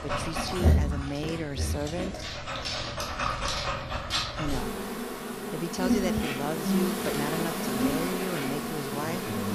but treats you as a maid or a servant, no. If he tells you that he loves you, but not enough to marry you and make you his wife,